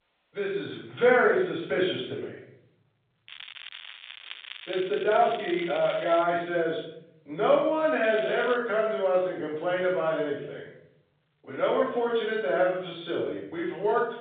this is very suspicious to me. This Dadowski uh, guy says No one has ever come to us and complained about anything. We know we're fortunate to have a facility, we've worked